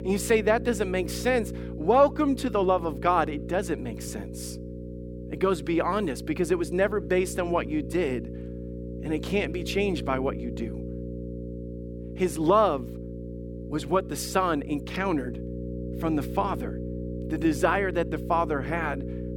And you say that doesn't make sense. Welcome to the love of God. It doesn't make sense. It goes beyond us because it was never based on what you did and it can't be changed by what you do. His love was what the Son encountered. From the Father, the desire that the Father had,